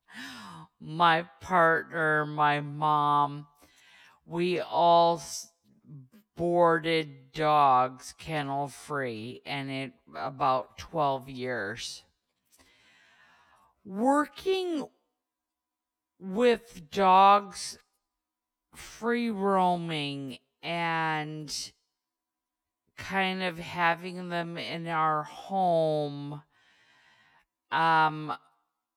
my partner, my mom—we all boarded dogs, kennel-free, and it about twelve years, working with dogs. Free roaming and kind of having them in our home um,